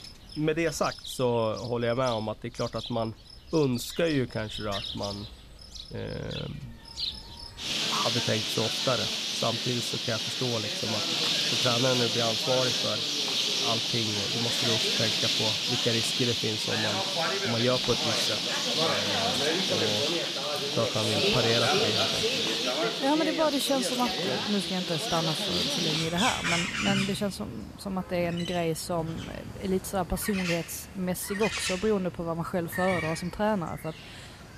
med det sagt så håller jag med om att det är klart att man önskar ju kanske då att man uh, hade tänkt så oftare. Samtidigt så kan jag förstå liksom att som tränare när du blir ansvarig för allting, och då måste du också tänka på vilka risker det finns om man, om man gör på ett visst sätt. Uh, och så att han vill parera för det helt enkelt. Ja men det bara det känns som att, nu ska jag inte stanna för, för länge i det här, men, men det känns som, som att det är en grej som är lite här personlighetsmässig också beroende på vad man själv föredrar som tränare. För att